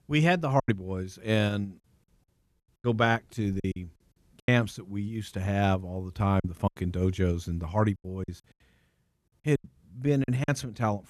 We had the Hardy Boys, and go back to the camps that we used to have all the time, the Funkin' Dojos. And the Hardy Boys had been enhancement talent